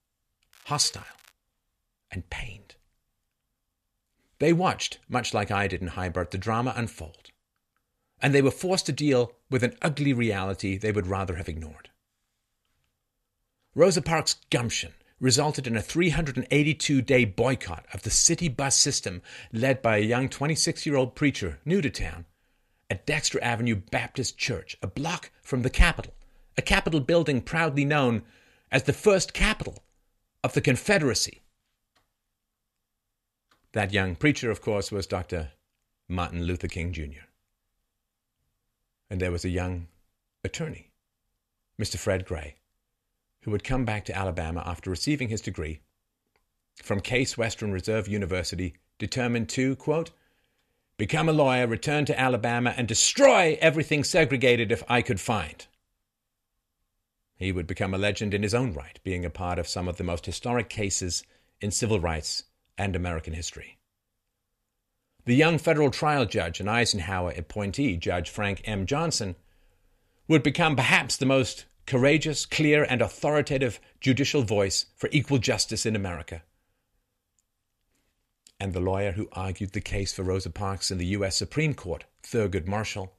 hostile, and pained. They watched, much like I did in Heiberg, the drama unfold, and they were forced to deal with an ugly reality they would rather have ignored. Rosa Parks' gumption resulted in a 382 day boycott of the city bus system led by a young 26 year old preacher new to town. At Dexter Avenue Baptist Church, a block from the Capitol, a Capitol building proudly known as the first Capitol of the Confederacy. That young preacher, of course, was Dr. Martin Luther King Jr. And there was a young attorney, Mr. Fred Gray, who had come back to Alabama after receiving his degree from Case Western Reserve University determined to, quote, Become a lawyer, return to Alabama, and destroy everything segregated if I could find. He would become a legend in his own right, being a part of some of the most historic cases in civil rights and American history. The young federal trial judge and Eisenhower appointee, Judge Frank M. Johnson, would become perhaps the most courageous, clear, and authoritative judicial voice for equal justice in America. And the lawyer who argued the case for Rosa Parks in the U.S. Supreme Court, Thurgood Marshall,